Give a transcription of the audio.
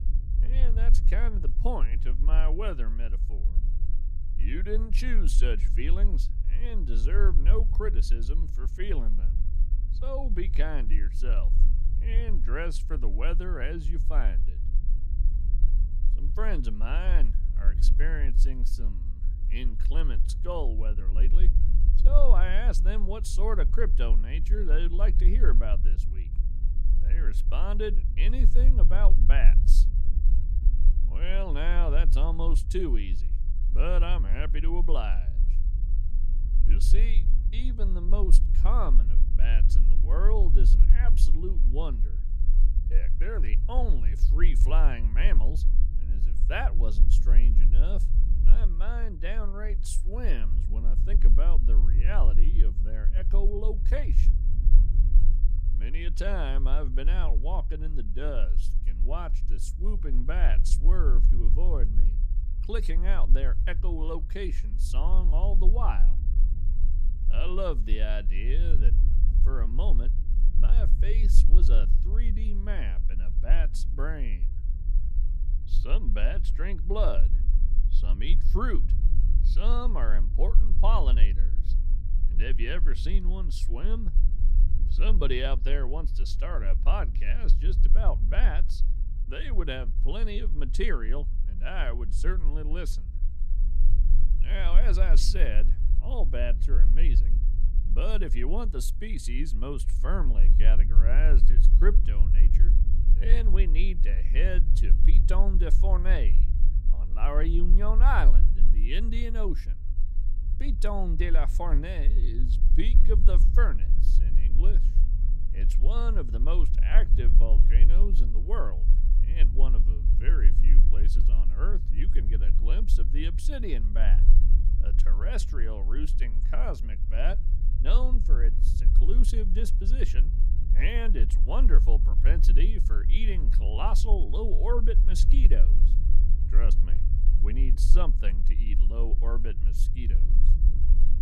and that's kind of the point of my weather metaphor. You didn't choose such feelings, and deserve no criticism for feeling them; so be kind to yourself, and dress for the weather as you find it. Some friends of mine are experiencing some inclement skull weather lately, so I asked them what sort of crypto nature they'd like to hear about this week. They responded, Anything about bats. Well, now, that's almost too easy, but I'm happy to oblige. You see, even the most common of bats in the world is an absolute wonder. Heck, they're the only free flying mammals. And as if that wasn't strange enough, my mind downright swims when I think about the reality of their echolocation. Many a time I've been out walking in the dusk and watched a swooping bat swerve to avoid me, clicking out their echolocation song all the while. I love the idea that, for a moment, my face was a 3D map in a bat's brain. Some bats drink blood. Some eat fruit. Some are important pollinators. And have you ever seen one swim? If somebody out there wants to start a podcast just about bats, they would have plenty of material and I would certainly listen. Now, as I said, all bats are amazing, but if you want the species most firmly categorized as Crypto Nature, then we need to head to Piton de Fournay on La Reunion Island in the Indian Ocean. Piton de la Fournay is Peak of the Furnace in English. It's one of the most active volcanoes in the world, and one of the very few places on Earth you can get a glimpse of the obsidian bat, a terrestrial roosting cosmic bat known for its seclusive disposition, and its wonderful propensity for eating colossal low orbit mosquitoes. Trust me, we need something to eat low orbit mosquitoes.